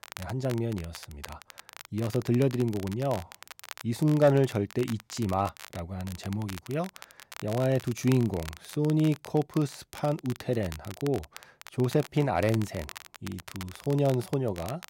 한 장면이었습니다. 이어서 들려드린 곡은요. 이 순간을 절대 잊지 마. 라고 하는 제목이고요. 영화의 두 주인공. 소니 코프 스판 우테렌하고 조세핀 아렌센. 이두 소년, 소녀가